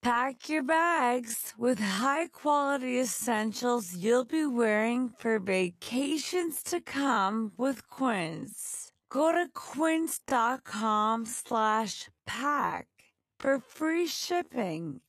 pack your bags with high quality essentials you'll be wearing for vacations to come with quince go to quince.com slash pack for free shipping